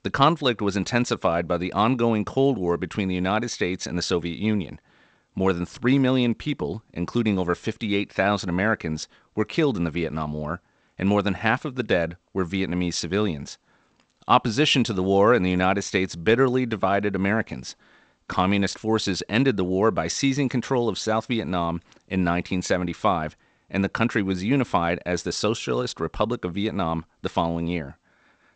The conflict was intensified by the ongoing Cold War between the United States and the Soviet Union. More than 3 million people, including over 58,000 Americans, were killed in the Vietnam War, and more than half of the dead were Vietnamese civilians. Opposition to the war in the United States bitterly divided Americans. Communist forces ended the war by seizing control of South Vietnam in 1975, and the country was unified as the Socialist Republic of Vietnam the following year.